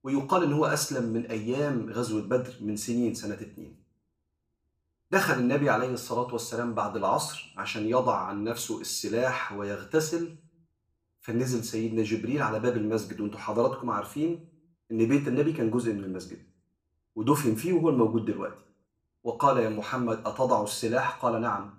ويقال ان هو اسلم من ايام غزوه بدر من سنين سنه اتنين دخل النبي عليه الصلاة والسلام بعد العصر عشان يضع عن نفسه السلاح ويغتسل فنزل سيدنا جبريل على باب المسجد وانتم حضراتكم عارفين ان بيت النبي كان جزء من المسجد ودفن فيه وهو الموجود دلوقتي وقال يا محمد أتضع السلاح؟ قال نعم